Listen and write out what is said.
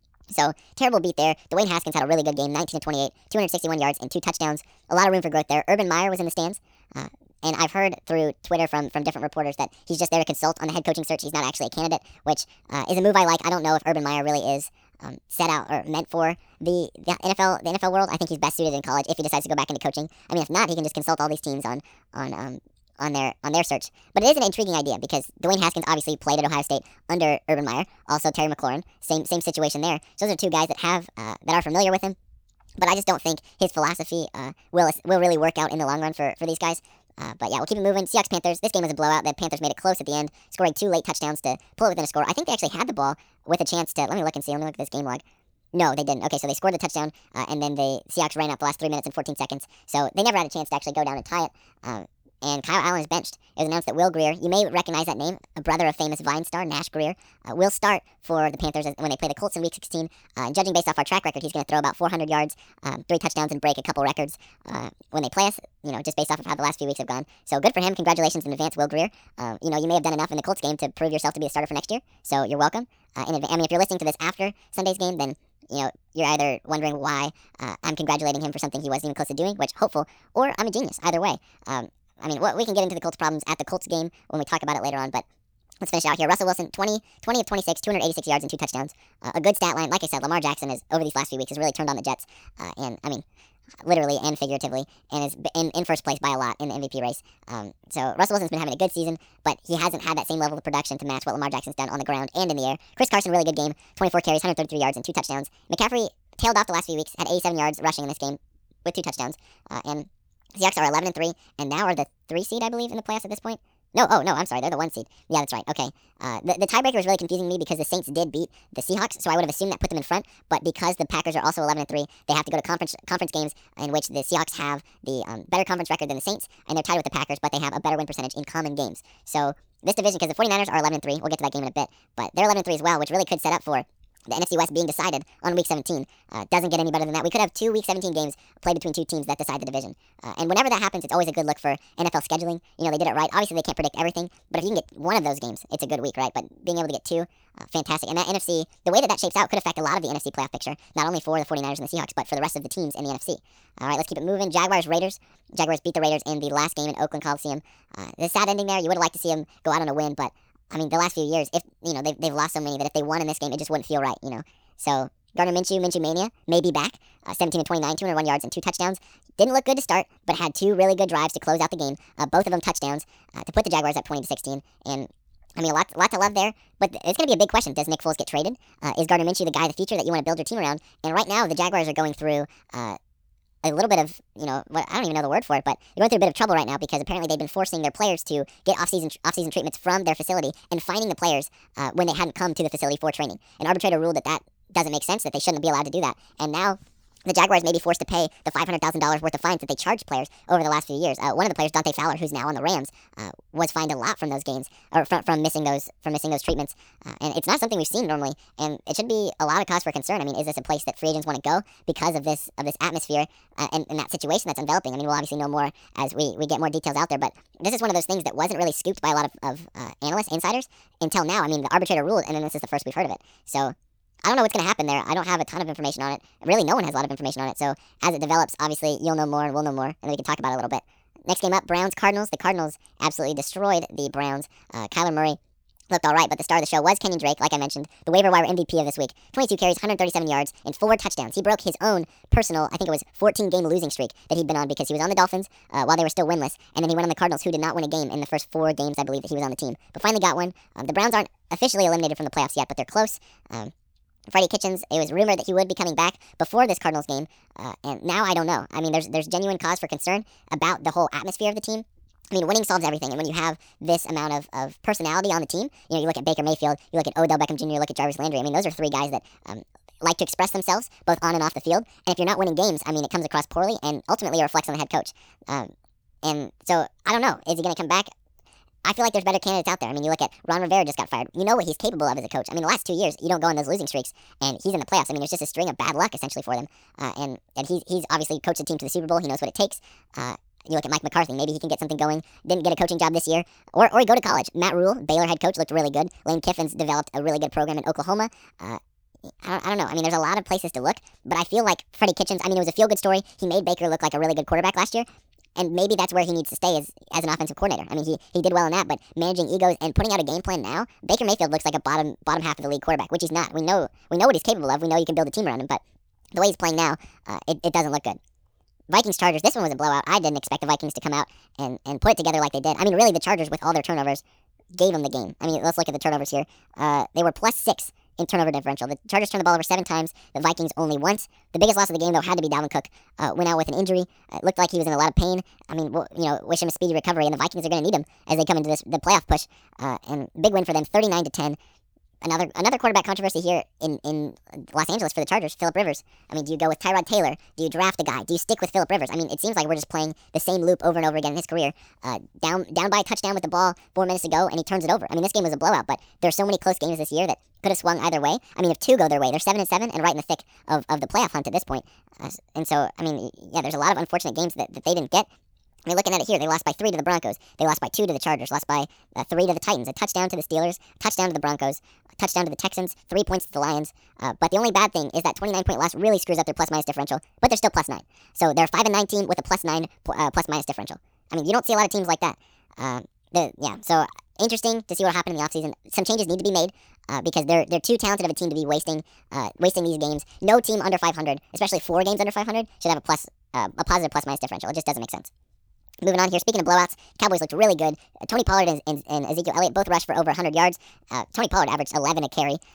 So, terrible beat there. Dwayne Haskins had a really good game 19 28, 261 yards and two touchdowns. A lot of room for growth there. Urban Meyer was in the stands. Uh, and I've heard through Twitter from, from different reporters that he's just there to consult on the head coaching search. He's not actually a candidate, which uh, is a move I like. I don't know if Urban Meyer really is. Um, set out or meant for the, the nfl the nfl world i think he's best suited in college if he decides to go back into coaching i mean if not he can just consult all these teams on on um on their on their search but it is an intriguing idea because dwayne haskins obviously played at ohio state under urban meyer also terry mclaurin same same situation there so those are two guys that have uh that are familiar with him but I just don't think his philosophy uh, will will really work out in the long run for for these guys. Uh, but yeah, we'll keep it moving. Seahawks Panthers. This game was a blowout. The Panthers made it close at the end, scoring two late touchdowns to pull it within a score. I think they actually had the ball with a chance to. Let me look and see. Let me look at this game log. No, they didn't. Okay, so they scored the touchdown, uh, and then the Seahawks ran out the last three minutes and 14 seconds. So they never had a chance to actually go down and tie it. Uh, and Kyle Allen is benched. It was announced that Will Greer, you may recognize that name, a brother of famous Vine star Nash Greer, uh, will start for the Panthers as, when they play the Colts in week 16. Uh, and judging based off our track record, he's going to throw about 400 yards, um, three touchdowns, and break a couple records uh, when they play us, you know, just based off of how the last few weeks have gone. So good for him. Congratulations in advance, Will Greer. Uh, you know you may have done enough in the colts game to prove yourself to be the starter for next year so you're welcome uh, in advance i mean if you're listening to this after sunday's game then you know you're either wondering why uh, i'm congratulating him for something he wasn't even close to doing which hopeful or i'm a genius either way um, i mean wh- we can get into the colts problems at the colts game when we talk about it later on but let's finish it out here russell wilson 20 20 of 26, 286 yards and two touchdowns, uh, a good stat line. Like I said, Lamar Jackson has over these last few weeks has really turned on the Jets, uh, and I mean, literally and figuratively, and is in in first place by a lot in the MVP race. Um, so Russell Wilson's been having a good season, but he hasn't had that same level of production to match what Lamar Jackson's done on the ground and in the air. Chris Carson, really good game, 24 carries, 133 yards and two touchdowns. McCaffrey. Tailed off the last few weeks. Had 87 yards rushing in this game, with two touchdowns. Uh, and Seahawks are 11 and three, and now are the three seed, I believe, in the playoffs at this point. No, oh no, I'm sorry, they're the one seed. Yeah, that's right. Okay. Uh, the The tiebreaker was really confusing me because the Saints did beat the Seahawks, so I would have assumed that put them in front. But because the Packers are also 11 and three, they have to go to conference conference games in which the Seahawks have. The um, better conference record than the Saints, and they're tied with the Packers, but they have a better win percentage in common games. So, this division, because the 49ers are 11 and 3, we'll get to that game in a bit, but they're 11 and 3 as well, which really could set up for the NFC West being decided on week 17. Uh, doesn't get any better than that. We could have two week 17 games played between two teams that decide the division. Uh, and whenever that happens, it's always a good look for NFL scheduling. You know they did it right. Obviously they can't predict everything, but if you can get one of those games, it's a good week, right? But being able to get two, uh, fantastic. And that NFC, the way that that shapes out, could affect a lot of the NFC playoff picture, not only for the 49ers and the Seahawks, but for the rest of the teams in the NFC. All right, let's keep it moving. Jaguars, Raiders. Jaguars beat the Raiders in the last game in Oakland Coliseum. Uh, the sad ending there. You would have liked to see them go out on a win, but I mean the last few years, if You know they've they've lost so many that if they won in this game it just wouldn't feel right you know, so Gardner Minshew Minshew Mania may be back, Uh, 17 to 29 201 yards and two touchdowns, didn't look good to start but had two really good drives to close out the game, Uh, both of them touchdowns, uh, to put the Jaguars up 20 to 16 and I mean a lot lot to love there but it's going to be a big question does Nick Foles get traded? Uh, is Gardner Minshew the guy of the future that you want to build your team around? And right now, the Jaguars are going through uh, a little bit of you know what I don't even know the word for it, but they're going through a bit of trouble right now because apparently they'd been forcing their players to get off season treatments from their facility and finding the players uh, when they hadn't come to the facility for training. An arbitrator ruled that that doesn't make sense that they shouldn't be allowed to do that, and now. The Jaguars may be forced to pay the $500,000 worth of fines that they charged players over the last few years. Uh, one of the players, Dante Fowler, who's now on the Rams, uh, was fined a lot from those games or from from missing those from missing those treatments, uh, and it's not something we've seen normally, and it should be a lot of cause for concern. I mean, is this a place that free agents want to go because of this of this atmosphere? Uh, and in that situation that's enveloping, I mean, we'll obviously know more as we, we get more details out there. But this is one of those things that wasn't really scooped by a lot of, of uh, analysts, insiders, until now. I mean, the arbitrator ruled, and then this is the first we've heard of it. So I don't know what's going to happen there. I don't have a ton of information on it. Really, no one has a lot of information on it. So as it develops, obviously, you'll know more and we'll know more, and then we can talk about it a little bit. Next game up, Browns, Cardinals. The Cardinals absolutely destroyed the Browns. Uh, Kyler Murray looked all right, but the star of the show was Kenyon Drake, like I mentioned, the waiver wire MVP of this week. 22 carries, 137 yards, and four touchdowns. He broke his own personal, I think it was 14 game losing streak that he'd been on because he was on the Dolphins uh, while they were still winless. And then he went on the Cardinals, who did not win a game in the first four games, I believe, that he was on the team. But finally got one. Um, the Browns aren't officially eliminated from the playoffs yet, but they're close. Um, Freddie Kitchens. It was rumored that he would be coming back before this Cardinals game, uh, and now I don't know. I mean, there's there's genuine cause for concern about the whole atmosphere of the team. I mean, winning solves everything, and when you have this amount of, of personality on the team you know you look at baker mayfield you look at odell beckham jr you look at jarvis landry i mean those are three guys that um, like to express themselves both on and off the field and if you're not winning games i mean it comes across poorly and ultimately it reflects on the head coach um, and so i don't know is he going to come back I feel like there's better candidates out there. I mean, you look at Ron Rivera just got fired. You know what he's capable of as a coach. I mean, the last two years, you don't go on those losing streaks, and he's in the playoffs. I mean, there's just a string of bad luck, essentially, for them. Uh, and and he's, he's obviously coached a team to the Super Bowl. He knows what it takes. Uh, you look at Mike McCarthy. Maybe he can get something going. Didn't get a coaching job this year. Or or he go to college. Matt Rule, Baylor head coach, looked really good. Lane Kiffin's developed a really good program in Oklahoma. Uh, I don't I don't know. I mean, there's a lot of places to look, but I feel like Freddie Kitchens. I mean, it was a feel good story. He made Baker look like a really good quarterback last year, and maybe that's where he needs to stay. Is as an offensive coordinator, I mean he, he did well in that, but managing egos and putting out a game plan now, Baker Mayfield looks like a bottom bottom half of the league quarterback, which he's not. We know we know what he's capable of. We know you can build a team around him, but the way he's playing now, uh, it it doesn't look good. Vikings Chargers, this one was a blowout. I didn't expect the Vikings to come out and and put it together like they did. I mean, really, the Chargers with all their turnovers gave them the game. I mean, let's look at the turnovers here. Uh they were plus 6 in turnover differential. The Chargers turned the ball over 7 times, the Vikings only once. The biggest loss of the game though had to be Dalvin Cook uh went out with an injury. It uh, looked like he was in a lot of pain. I mean, we'll, you know, wish him a speedy recovery and the Vikings are going to need him as they come into this the playoff push. Uh, and big win for them 39 to 10. Another another quarterback controversy here. In, in los angeles for the chargers, philip rivers. i mean, do you go with tyrod taylor? do you draft a guy? do you stick with philip rivers? i mean, it seems like we're just playing the same loop over and over again in his career. Uh, down down by a touchdown with the ball four minutes ago, and he turns it over. i mean, this game was a blowout, but there are so many close games this year that could have swung either way. i mean, if two go their way, they're seven and seven, and right in the thick of, of the playoff hunt at this point. Uh, and so, I mean, yeah, there's a lot of unfortunate games that, that they didn't get. I mean, looking at it here, they lost by three to the Broncos. They lost by two to the Chargers. Lost by uh, three to the Titans. A touchdown to the Steelers. A touchdown to the Broncos. A touchdown to the Texans. Three points to the Lions. Uh, but the only bad thing is that 29 point loss really screws up their plus minus differential, but they're still plus nine. So they're a five and nine team with a plus nine, uh, plus minus differential i mean you don't see a lot of teams like that uh, the, yeah so interesting to see what will happen in the offseason some changes need to be made uh, because they're they're too talented of a team to be wasting, uh, wasting these games no team under 500 especially four games under 500 should have a plus uh, a positive plus minus differential it just doesn't make sense moving on here speaking of blowouts cowboys looked really good Tony Pollard and, and, and Ezekiel Elliott both rushed for over 100 yards. Uh, Tony Pollard averaged 11 a carry.